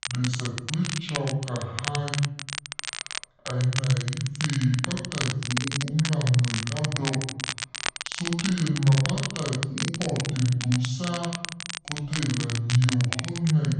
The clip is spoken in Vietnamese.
để giải quyết cho cả hai. Ái náy vì bác Tài Vũ cũng là người lao động. Số tiền mà bác Tài Vũ bỏ tiền túi ra có thể là nhiều hơn ngày